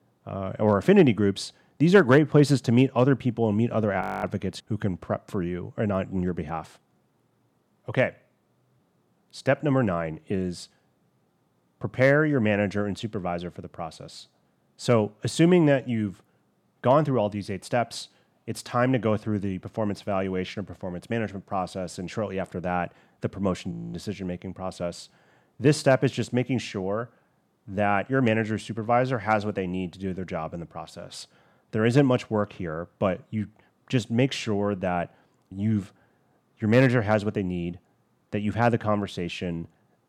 uh, or affinity groups, these are great places to meet other people and meet other advocates who can prep for you or not on your behalf. Okay. Step number nine is prepare your manager and supervisor for the process. So, assuming that you've gone through all these eight steps, it's time to go through the performance evaluation or performance management process. And shortly after that, the promotion decision making process. This step is just making sure that your manager or supervisor has what they need to do their job in the process there isn't much work here but you just make sure that you've your manager has what they need that you've had the conversation